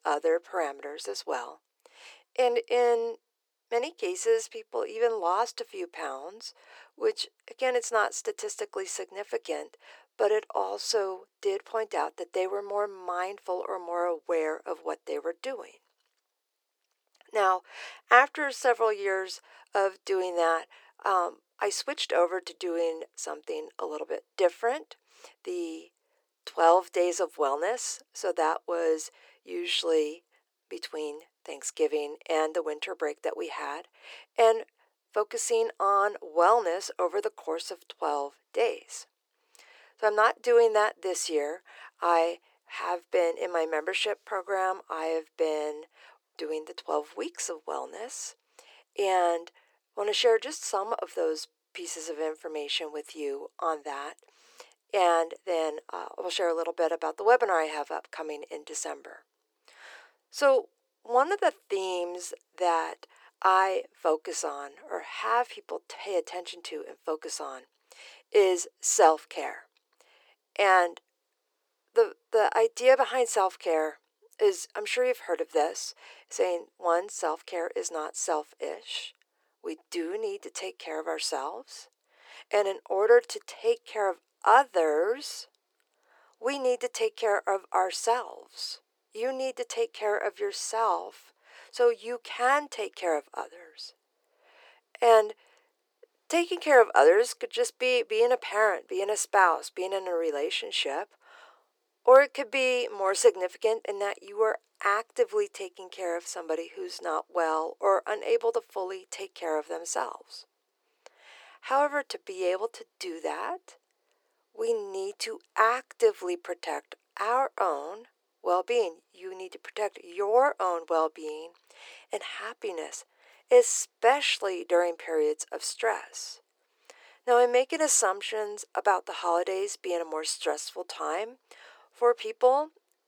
other parameters as well, and in many cases, people even lost a few pounds. Which again, it's not statistically significant, but it also did point out that they were more mindful or more aware of what they were doing. Now, after several years of doing that, um, I switched over to doing something a little bit different. The 12 days of wellness. So that was usually between Thanksgiving and the winter break that we had and focusing on wellness over the course of 12 days. So I'm not doing that this year. I have been in my membership program. I have been doing the 12 weeks of wellness and I want to share just some of those pieces of information with you on that. And then uh, we will share a little bit about the webinar I have upcoming in December. So one of the themes that I focus on, or have people pay attention to and focus on, is self-care. And the the idea behind self-care is I'm sure you've heard of this saying: one, self-care is not selfish. We do need to take care of ourselves, and in order to take care of Others, we need to take care of ourselves. You need to take care of yourself so you can take care of others. And taking care of others could just be being a parent, being a spouse, being in a relationship, or it could be more significant in that you are actively taking care of somebody who's not well or unable to fully take care of themselves. However, to be able to do that, we need to actively protect our own well being. You need to protect your own well being and happiness, especially during periods of stress. Now, I'm making assumptions about the holidays being a more stressful time for people